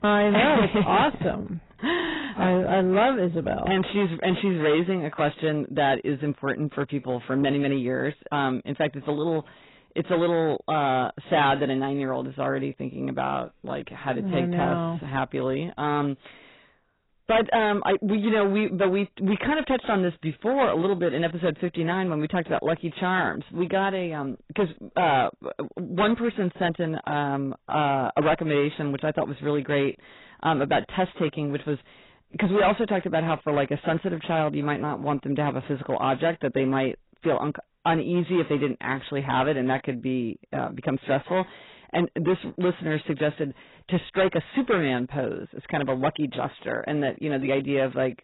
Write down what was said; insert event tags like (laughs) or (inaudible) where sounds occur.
I know it's (laughs) awesome. I I love Isabel, and she's and she's raising a question that is important for people for many many years. Um, in fact, it's a little it's a little uh, sad that a nine-year-old is already thinking about like how to take oh, no. tests happily um, but um, I we, you know we but we we kind of touched on this before a little bit in episode 59 when we talked about lucky charms we got a because um, uh, one person sent in um, uh, a recommendation which I thought was really great um, about test taking which was because we also talked about how for like a sensitive child you might not want them to have a physical object that they might feel uncomfortable uneasy if they didn't actually have it and that could be uh, become stressful and this listener suggested to strike a superman pose is kind of a lucky gesture and that you know the idea of like